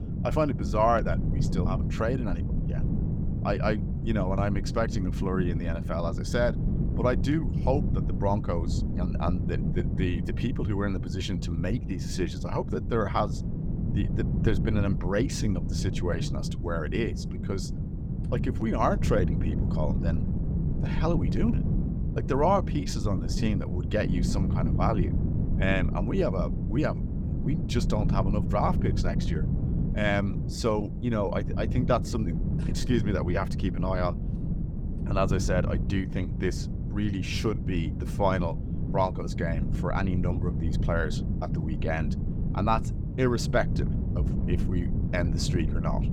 I find it bizarre that we still haven't traded anybody yet. I I you know, and I'm expecting a flurry in the NFL as I said. But I do hope that the Broncos and, and the, the the the people who are in the position to make these decisions, I hope that there has the, the there's been an embracing of the situation as to where it is because, like if we are trading people, Colin, then what the hell are we doing? Like there are pieces on this team that would get you some kind of value, and um, and we have a we have we just don't have enough draft picks next year, Um so you know I th- I think that's something. Excuse me, that we have to keep an eye on. And as I said, I do think this really should be the final Broncos game for any number of these players at the weekend. And that's irrespective of if we end the streak or not.